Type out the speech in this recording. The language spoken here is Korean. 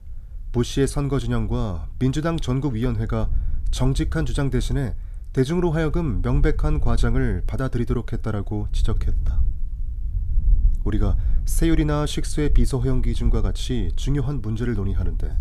부시의 선거 진영과 민주당 전국위원회가 정직한 주장 대신에 대중으로 하여금 명백한 과장을 받아들이도록 했다라고 지적했다. 우리가 세율이나 식수의 비소허용기준과 같이 중요한 문제를 논의하는데,